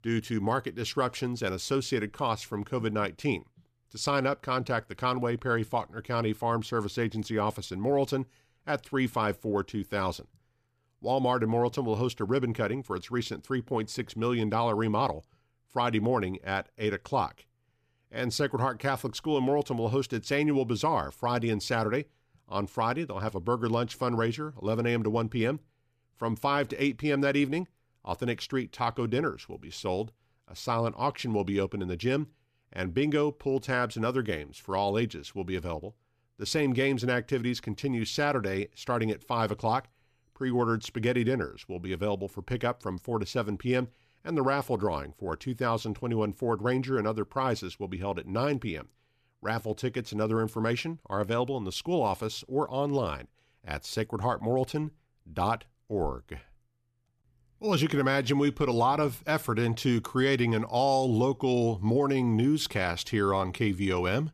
due to market disruptions and associated costs from covid-19 to sign up contact the conway perry faulkner county farm service agency office in morrilton at 354 2000 walmart in morrilton will host a ribbon cutting for its recent $3.6 million remodel friday morning at 8 o'clock and sacred heart catholic school in merleton will host its annual bazaar friday and saturday on friday they'll have a burger lunch fundraiser 11 a.m. to 1 p.m. from 5 to 8 p.m. that evening authentic street taco dinners will be sold a silent auction will be open in the gym and bingo pool tabs and other games for all ages will be available the same games and activities continue saturday starting at 5 o'clock pre ordered spaghetti dinners will be available for pickup from 4 to 7 p.m and the raffle drawing for a 2021 ford ranger and other prizes will be held at 9 p.m raffle tickets and other information are available in the school office or online at sacredheartmoralton.org well as you can imagine we put a lot of effort into creating an all local morning newscast here on kvom